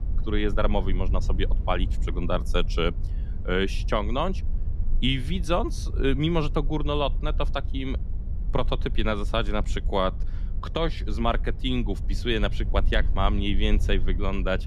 który jest darmowy i można sobie odpalić w przeglądarce czy ściągnąć i widząc mimo że to górnolotne, to w takim prototypie na zasadzie na przykład Ktoś z marketingu wpisuje, na przykład jak ma mniej więcej wyglądać